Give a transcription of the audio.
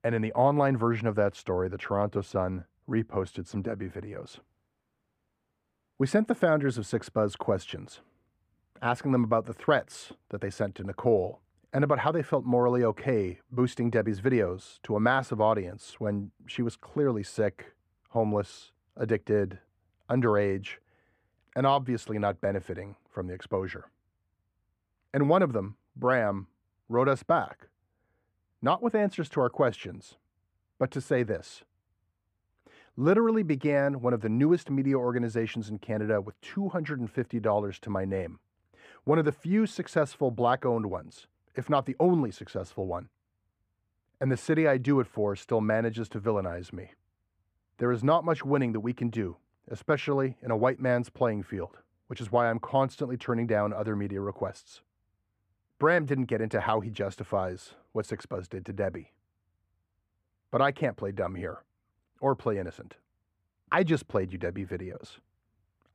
And in the online version of that story, the Toronto Sun reposted some Debbie videos. We sent the founders of Six Buzz questions, asking them about the threats that they sent to Nicole and about how they felt morally okay boosting Debbie's videos to a massive audience when she was clearly sick, homeless, addicted, underage, and obviously not benefiting from the exposure. And one of them, Bram, wrote us back, not with answers to our questions, but to say this literally began one of the newest media organizations in canada with $250 to my name one of the few successful black-owned ones if not the only successful one and the city i do it for still manages to villainize me. there is not much winning that we can do especially in a white man's playing field which is why i'm constantly turning down other media requests bram didn't get into how he justifies what sixbuzz did to debbie but i can't play dumb here. Or play innocent. I just played UW videos.